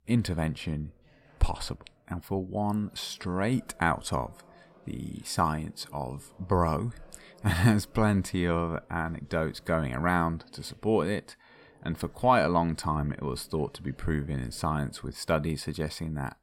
intervention possible. And for one, straight out of the science of BRO, there's plenty of anecdotes going around to support it. And for quite a long time, it was thought to be proven in science with studies suggesting that